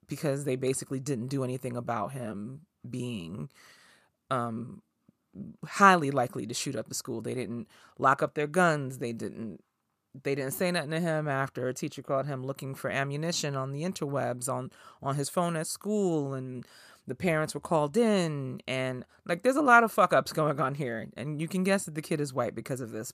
because they basically didn't do anything about him being um highly likely to shoot up the school they didn't lock up their guns they didn't they didn't say nothing to him after a teacher called him looking for ammunition on the interwebs on, on his phone at school. And the parents were called in and like, there's a lot of fuck ups going on here. And you can guess that the kid is white because of this,